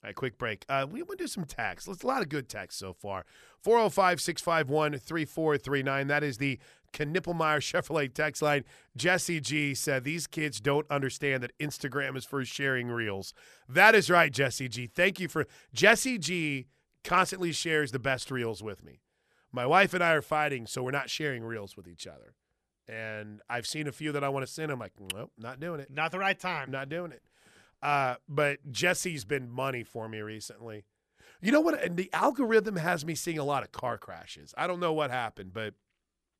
quick break uh, we're to do some tags it's a lot of good tags so far 405 651 3439 that is the can Nippelmeyer Chevrolet text line Jesse G said these kids don't understand that Instagram is for sharing reels. That is right, Jesse G. Thank you for Jesse G. Constantly shares the best reels with me. My wife and I are fighting, so we're not sharing reels with each other. And I've seen a few that I want to send. I'm like, nope, not doing it. Not the right time. Not doing it. Uh, but Jesse's been money for me recently. You know what? And the algorithm has me seeing a lot of car crashes. I don't know what happened, but